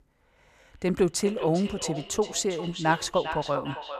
Den blev til oven på TV2-serien Nakskov på Røven.